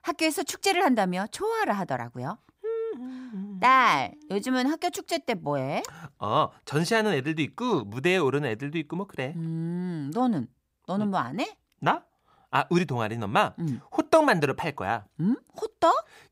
학교에서 축제를 한다며 초화를 하더라고요. 딸, 요즘은 학교 축제 때 뭐해? 어, 전시하는 애들도 있고 무대에 오르는 애들도 있고 뭐 그래. 음, 너는? 너는 뭐 안해? 나? 아, 우리 동아리는 엄마 음. 호떡 만들어 팔 거야. 응, 음? 호떡?